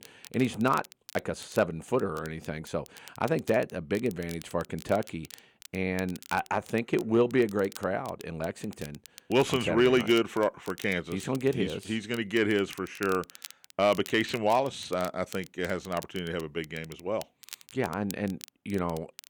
and he's not like a seven footer or anything so i think that a big advantage for kentucky and I, I think it will be a great crowd in Lexington. Wilson's Academy really Hunter. good for for Kansas. He's going to get he's, his. He's going to get his for sure. Uh, but Casey Wallace, uh, I think, has an opportunity to have a big game as well. Yeah, and and you know,